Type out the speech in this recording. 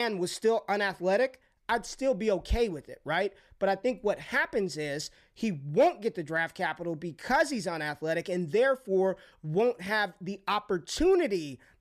was still unathletic, I'd still be okay with it, right? But I think what happens is he won't get the draft capital because he's unathletic and therefore won't have the opportunity